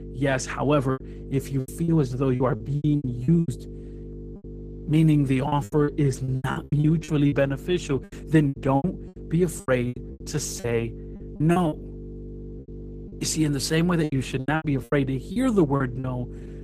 yes. However, if you feel as though you are being used, meaning the offer is not mutually beneficial, then don't be afraid to say no. You see, in the same way that you should not be afraid to hear the word no,